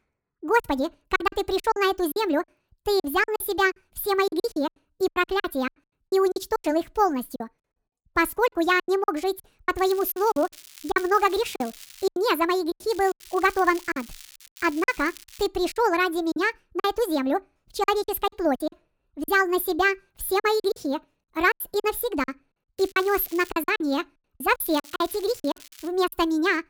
Господи, когда Ты пришел на эту землю, Ты взял на себя все мои грехи и проклятия и уничтожил их полностью. Поскольку я не мог жить по Твоему Слову, я много грешил, и мне за мои грехи был уготован ад. Однако Ты пришел ради меня на эту землю в человеческой плоти, взял на себя все мои грехи раз и навсегда и понес наказание за все эти грехи вместо меня,